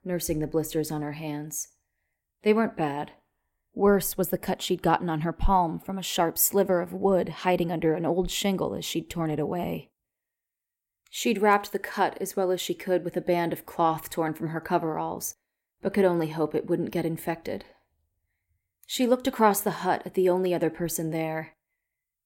nursing the blisters on her hands. They weren't bad. Worse was the cut she'd gotten on her palm from a sharp sliver of wood hiding under an old shingle as she'd torn it away. She'd wrapped the cut as well as she could with a band of cloth torn from her coveralls, but could only hope it wouldn't get infected. She looked across the hut at the only other person there.